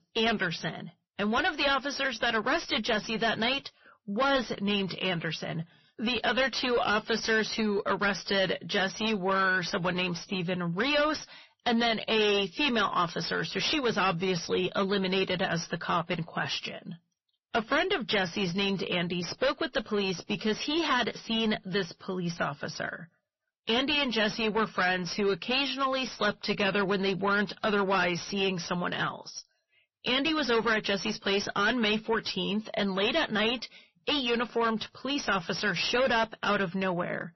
anderson and one of the officers that arrested jesse that night was named anderson the other two officers who arrested jesse were someone named steven rios and then a female officer so she was obviously eliminated as the cop in question a friend of Jesse's named Andy spoke with the police because he had seen this police officer. Andy and Jesse were friends who occasionally slept together when they weren't otherwise seeing someone else. Andy was over at Jesse's place on May 14th, and late at night, a uniformed police officer showed up out of nowhere.